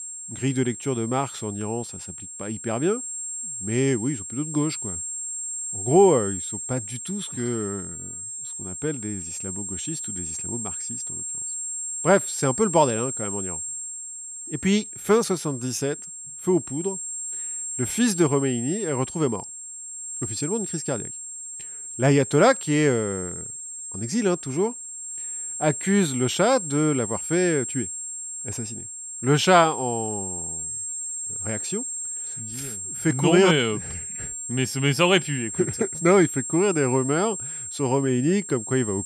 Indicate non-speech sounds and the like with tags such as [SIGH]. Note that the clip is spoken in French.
grille de lecture de Marx en Iran, ça s'applique pas hyper bien. Mais oui, ils sont plutôt de gauche, quoi. En gros, euh, ils sont pas du tout ce, que, euh, ce qu'on appelle des islamo-gauchistes ou des islamo-marxistes, en l'occurrence. Bref, c'est un peu le bordel, hein, quand même, en Iran. Et puis, fin 77, feu aux poudres, le fils de Romeini est retrouvé mort. Officiellement, une crise cardiaque. L'ayatollah, qui est. Euh, en exil, hein, toujours, accuse le chat de l'avoir fait tuer, assassiner. Le chat, en réaction, dit, euh... fait courir. Non, mais, euh... [LAUGHS] mais, mais ça aurait pu, écoute. [LAUGHS] non, il fait courir des rumeurs sur Roménique, comme quoi il va au